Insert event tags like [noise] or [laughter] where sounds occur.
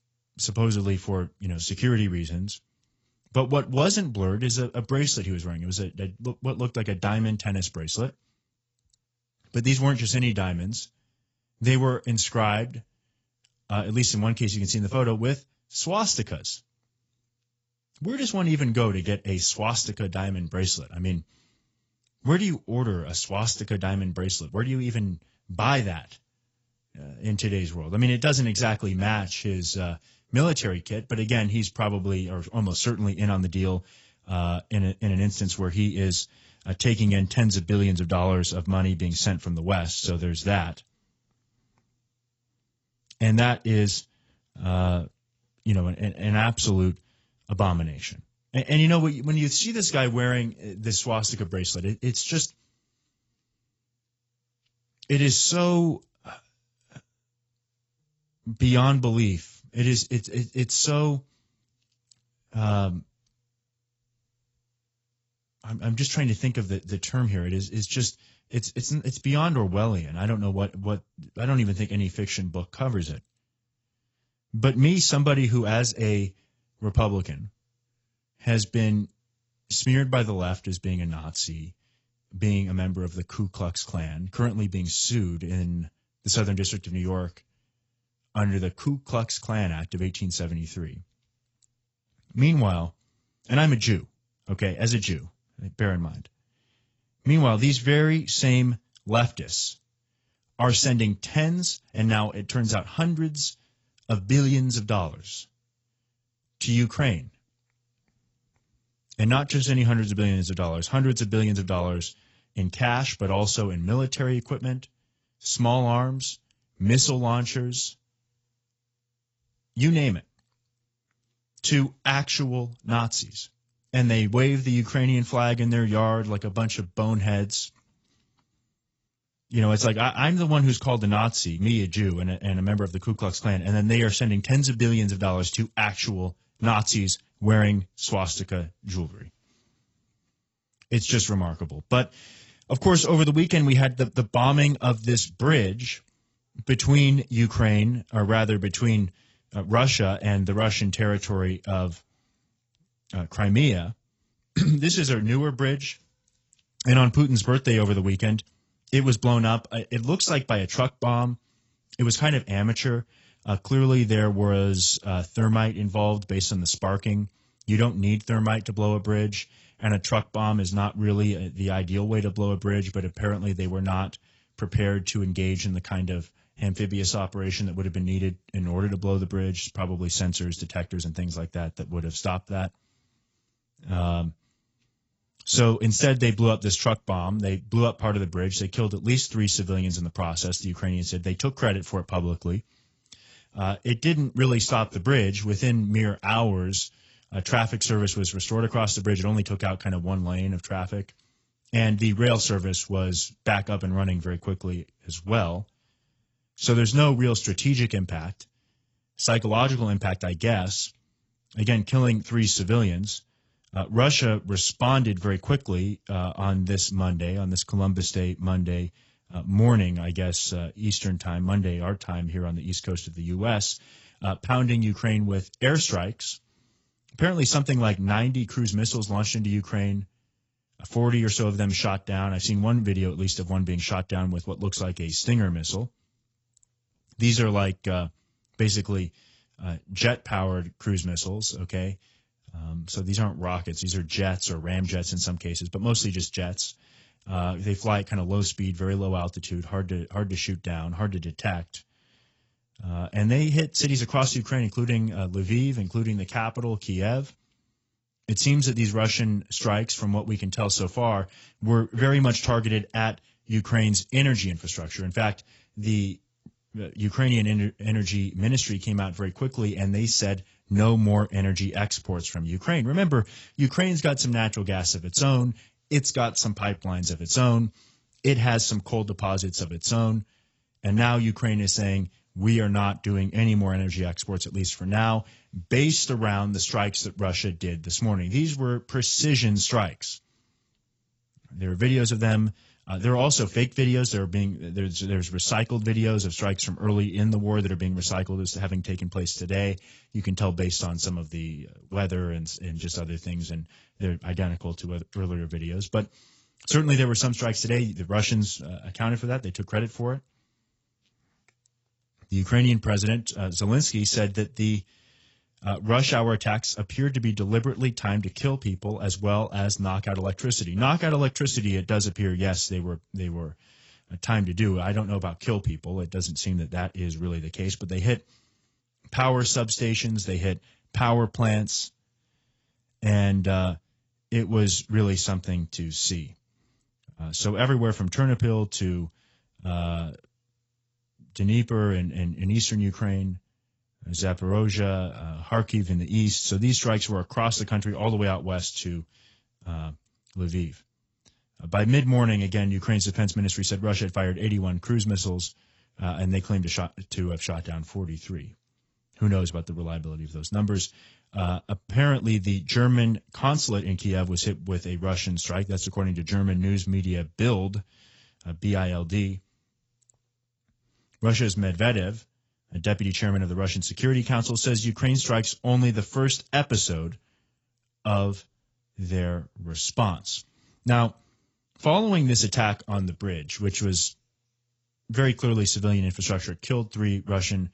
supposedly for you know security reasons. But what wasn't blurred is a, a bracelet he was wearing. It was a, a, what looked like a diamond tennis bracelet. But these weren't just any diamonds. They were inscribed, uh, at least in one case you can see in the photo, with swastikas. Where does one even go to get a swastika diamond bracelet? I mean, where do you order a swastika diamond bracelet? Where do you even buy that? Uh, in today's world, I mean, it doesn't exactly match his uh, military kit, but again, he's probably or almost certainly in on the deal. Uh, in a, in an instance where he is uh, taking in tens of billions of dollars of money being sent from the West, so there's that, and that is, uh, you know, an, an absolute abomination. And, and you know, when you see this guy wearing this swastika bracelet, it, it's just, it is so. Beyond belief, it is. It's it's so. Um, I'm I'm just trying to think of the, the term here. It is is just it's it's it's beyond Orwellian. I don't know what what I don't even think any fiction book covers it. But me, somebody who as a Republican has been smeared by the left as being a Nazi, being a member of the Ku Klux Klan, currently being sued in the Southern District of New York. Under the Ku Klux Klan Act of 1873. Meanwhile, and I'm a Jew, okay, as a Jew, bear in mind. Meanwhile, these very same leftists are sending tens and now it turns out hundreds of billions of dollars to Ukraine. And not just any hundreds of billions of dollars, hundreds of billions of dollars in cash, but also in military equipment, small arms, missile launchers. You name it, to actual Nazis. And they wave the Ukrainian flag in their yard like a bunch of boneheads. You know, it's like I, I'm the one who's called a Nazi, me a Jew and a, and a member of the Ku Klux Klan. And then they are sending tens of billions of dollars to actual Nazis wearing swastika jewelry. It's just remarkable. But of course, over the weekend, we had the, the bombing of this bridge between Ukraine, or rather, between. Uh, russia and the russian territory of uh, crimea [clears throat] this is a newer bridge and on putin's birthday over the weekend it was blown up uh, it looks like by a truck bomb it was kind of amateur uh, clearly there was uh, thermite involved based on the sparking you don't need thermite to blow a bridge and a truck bomb is not really a, the ideal way to blow a bridge but apparently they were not prepared to engage in the kind of amphibious operation that would have been needed in order to blow the bridge probably sensors detectors and things like that that would have stopped that um, so instead they blew up this truck bomb they blew up part of the bridge they killed at least three civilians in the process the ukrainians said they took credit for it publicly uh, it didn't really stop the bridge within mere hours a uh, traffic service was restored across the bridge it only took out kind of one lane of traffic and the rail service was back up and running very quickly as well so, there's no real strategic impact, psychological impact, I guess. Again, killing three civilians. Uh, Russia responded very quickly uh, on this Monday, on this Columbus Day Monday uh, morning, I guess, uh, Eastern time, Monday, our time here on the East Coast of the U.S., uh, pounding Ukraine with airstrikes. Apparently, something like 90 cruise missiles launched into Ukraine, uh, 40 or so of them shot down. I've seen one video, at least, of one being shot down with what looks like a Stinger missile. These are like uh, basically uh, jet-powered cruise missiles. Okay, um, so these aren't rockets; these are jets or ramjets in some cases, but mostly just jets. Uh, they fly at kind of low speed, very low altitude, hard to hard to shoot down, hard to detect, uh, and they hit cities across Ukraine, including uh, Lviv, including the capital, Kiev. It seems that these Russian strikes, from what we can tell so far, were very much targeted at Ukraine's energy infrastructure. In fact, the the Ukrainian Energy Ministry came out very quickly and they said no more energy exports from Ukraine. Remember, Ukraine's got some natural gas of its own. It's got some pipelines of its own. It has some coal deposits of its own. And now Ukraine is saying we are not doing any more energy exports, at least for now, based around the strikes that Russia did this morning. These were precision strikes. There are videos of them. Uh, there are also fake videos. There are being there's there's recycled videos of strikes from early in the war that are being recycled as to having taken place today. You can tell based on some of the weather and and just other things, and they're identical to weather, earlier videos. But certainly, there were some strikes today. The Russians uh, accounted for that. They took credit for it. The Ukrainian president uh, Zelensky said that the. Uh, rush hour attacks appeared to be deliberately timed to kill people as well as knock out electricity. Knock out electricity, it does appear. Yes, they were they were a time to do. I don't know about kill people. It doesn't seem that that is really the case. But they hit power substations, they hit power plants, and uh, it was really something to see. Uh, so everywhere from Chernobyl to, uh, to Dnieper in, in, in eastern Ukraine. Zaporozhia, uh, Kharkiv in the east. So these strikes were across the country, all the way out west to uh, Lviv. Uh, by mid morning, again, Ukraine's defense ministry said Russia had fired 81 cruise missiles, uh, and they claimed to, shot, to have shot down 43. Who knows about the reliability of those numbers? Uh, apparently, the German consulate in Kiev was hit with a Russian strike. That's according to German news media Bild, uh, B I L D. Russia's Medvedev. A deputy chairman of the Russian Security Council says Ukraine strikes only the first episode of their response. Now, following this attack on the bridge, which was very clearly civilian infrastructure, killed three Russian